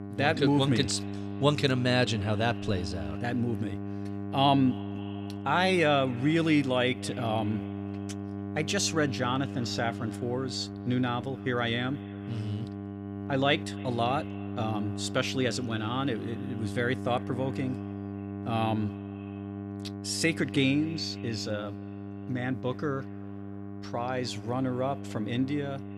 that could, moved one, me. Could, one can imagine how that plays out. That moved me. Um, I uh, really liked, um, I just read Jonathan Safran Foer's new novel, Here I Am. Mm-hmm. I liked a lot um, especially as it went on it, it, it was very thought provoking um, Sacred Games is a Man Booker prize runner up from India